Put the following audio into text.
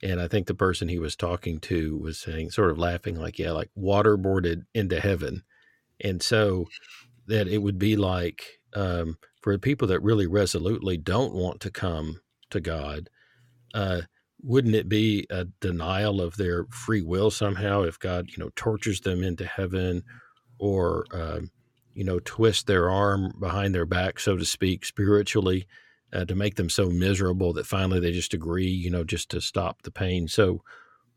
And I think the person he was talking to was saying, sort of laughing, like, "Yeah, like waterboarded into heaven," and so that it would be like. Um, for people that really resolutely don't want to come to god uh, wouldn't it be a denial of their free will somehow if god you know tortures them into heaven or uh, you know twists their arm behind their back so to speak spiritually uh, to make them so miserable that finally they just agree you know just to stop the pain so